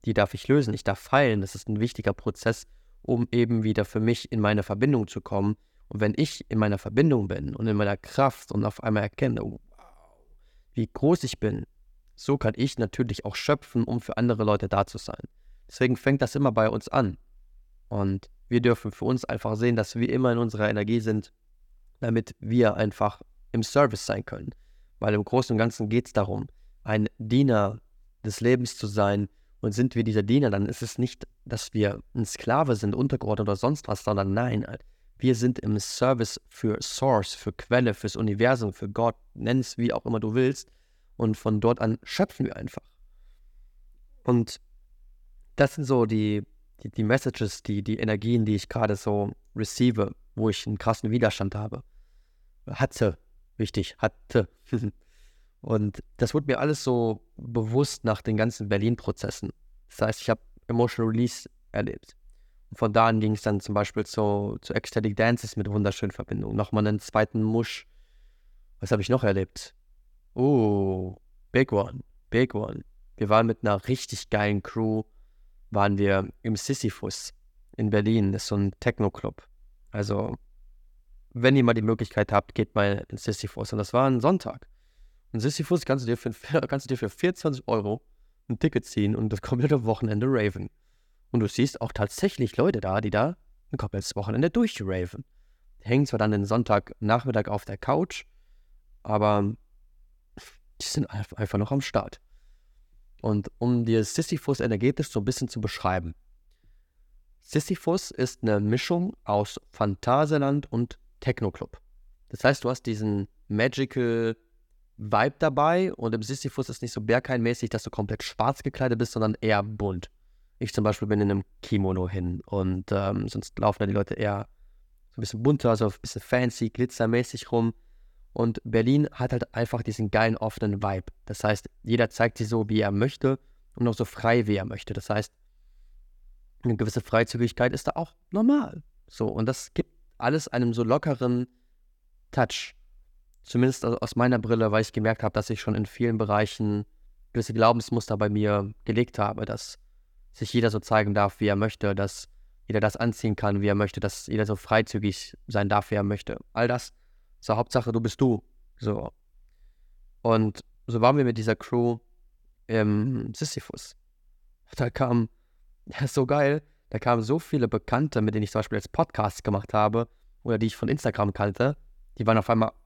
Die darf ich lösen, ich darf feilen. Das ist ein wichtiger Prozess, um eben wieder für mich in meine Verbindung zu kommen. Und wenn ich in meiner Verbindung bin und in meiner Kraft und auf einmal erkenne, wow, wie groß ich bin, so kann ich natürlich auch schöpfen, um für andere Leute da zu sein. Deswegen fängt das immer bei uns an. Und wir dürfen für uns einfach sehen, dass wir immer in unserer Energie sind, damit wir einfach im Service sein können. Weil im Großen und Ganzen geht es darum, ein Diener des Lebens zu sein. Und sind wir dieser Diener, dann ist es nicht, dass wir ein Sklave sind, Untergeordnet oder sonst was, sondern nein, wir sind im Service für Source, für Quelle, fürs Universum, für Gott, nenn es, wie auch immer du willst, und von dort an schöpfen wir einfach. Und das sind so die, die, die Messages, die, die Energien, die ich gerade so receive, wo ich einen krassen Widerstand habe. Hatte, wichtig, hatte. Und das wurde mir alles so bewusst nach den ganzen Berlin-Prozessen. Das heißt, ich habe Emotional Release erlebt. Und von da an ging es dann zum Beispiel so, zu Ecstatic Dances mit wunderschönen Verbindungen. Nochmal einen zweiten Musch. Was habe ich noch erlebt? Oh, uh, big one, big one. Wir waren mit einer richtig geilen Crew, waren wir im Sisyphus in Berlin. Das ist so ein Techno-Club. Also, wenn ihr mal die Möglichkeit habt, geht mal ins Sisyphus. Und das war ein Sonntag. Und Sisyphus kannst du, dir für, kannst du dir für 24 Euro ein Ticket ziehen und das komplette Wochenende raven. Und du siehst auch tatsächlich Leute da, die da ein komplettes Wochenende durchraven. Die hängen zwar dann den Sonntagnachmittag auf der Couch, aber die sind einfach noch am Start. Und um dir Sisyphus energetisch so ein bisschen zu beschreiben: Sisyphus ist eine Mischung aus Phantaseland und Techno-Club. Das heißt, du hast diesen magical. Vibe dabei und im Sisyphus ist es nicht so Berghain-mäßig, dass du komplett schwarz gekleidet bist, sondern eher bunt. Ich zum Beispiel bin in einem Kimono hin und ähm, sonst laufen da die Leute eher so ein bisschen bunter, also ein bisschen fancy, glitzermäßig rum. Und Berlin hat halt einfach diesen geilen offenen Vibe. Das heißt, jeder zeigt sich so, wie er möchte und noch so frei, wie er möchte. Das heißt, eine gewisse Freizügigkeit ist da auch normal. So und das gibt alles einem so lockeren Touch. Zumindest aus meiner Brille, weil ich gemerkt habe, dass ich schon in vielen Bereichen gewisse Glaubensmuster bei mir gelegt habe, dass sich jeder so zeigen darf, wie er möchte, dass jeder das anziehen kann, wie er möchte, dass jeder so freizügig sein darf, wie er möchte. All das zur Hauptsache, du bist du. So Und so waren wir mit dieser Crew im Sisyphus. Da kam, das ist so geil, da kamen so viele Bekannte, mit denen ich zum Beispiel jetzt Podcasts gemacht habe oder die ich von Instagram kannte, die waren auf einmal